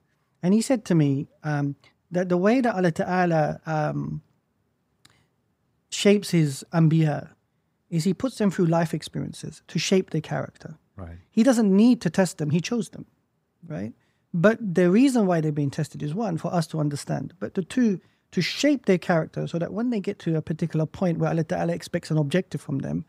And he said to me um, that the way that Allah Ta'ala um, shapes his anbiyaa, is he puts them through life experiences to shape their character. Right. He doesn't need to test them; he chose them, right? But the reason why they're being tested is one for us to understand. But the two to shape their character so that when they get to a particular point where Allah Taala expects an objective from them,